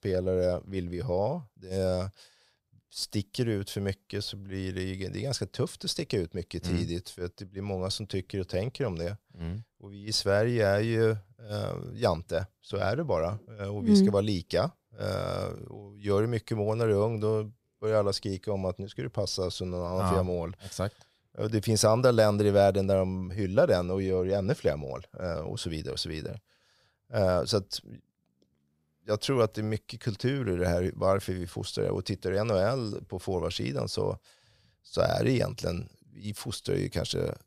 vill vi ha. Det, Sticker ut för mycket så blir det, det är ganska tufft att sticka ut mycket tidigt mm. för att det blir många som tycker och tänker om det. Mm. Och vi i Sverige är ju, uh, Jante, så är det bara. Uh, och vi mm. ska vara lika. Uh, och gör det mycket när du mycket mål är ung då börjar alla skrika om att nu ska du passa så någon annan ja, mål. Exakt. Och uh, det finns andra länder i världen där de hyllar den och gör ännu fler mål uh, och så vidare. och så vidare. Uh, Så vidare. att jag tror att det är mycket kultur i det här varför vi fostrar Och tittar du i NHL på forwardsidan så, så är det egentligen, vi fostrar ju kanske